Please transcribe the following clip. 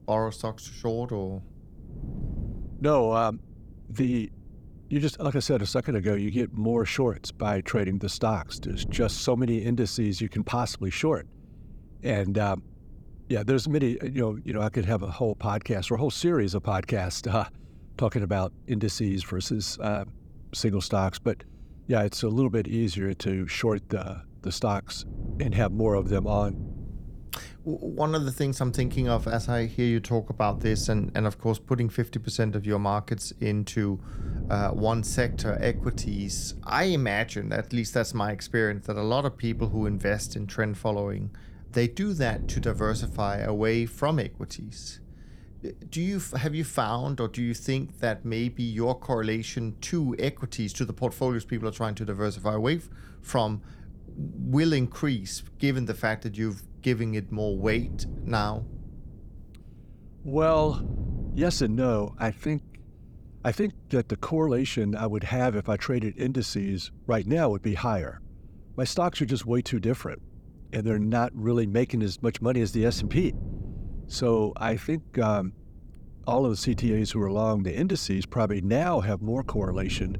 borrow stocks to short, or no, um, the. You just, like I said a second ago, you get more shorts by trading the stocks. There's just so many indices you can possibly short. And um, yeah, there's many, you know, you know, I could have a whole podcast or a whole series of podcasts uh, talking about indices versus uh, single stocks. But yeah, it's a little bit easier to short the, the stocks and have more of them on. One of the things I'm thinking of as I hear you talk about this, and, and of course, putting 50% of your markets into, uh, one sector equities. I imagine, at least that's my experience, that a lot of people who invest in trend following, they do that to diversify away from equities. Do you have you found, or do you think that maybe your correlation to equities, to the portfolios people are trying to diversify away f- from, will increase given the fact that you've given it more weight now? Well, yes and no. I think. I think that the correlation I would have if I traded indices right now would be higher. My stocks are just way too different, and they're not really making as much money as the S and P. So I think um, all of the CTAs who are along the indices probably now have more correlation